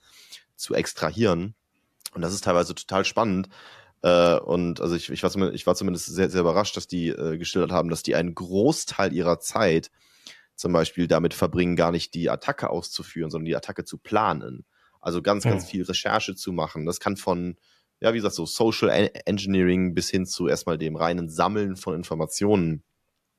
zu extrahieren. Und das ist teilweise total spannend. Und also ich, ich war zumindest, ich war zumindest sehr, sehr überrascht, dass die geschildert haben, dass die einen Großteil ihrer Zeit zum Beispiel damit verbringen, gar nicht die Attacke auszuführen, sondern die Attacke zu planen. Also ganz, ganz ja. viel Recherche zu machen. Das kann von, ja, wie gesagt, so Social Engineering bis hin zu erstmal dem reinen Sammeln von Informationen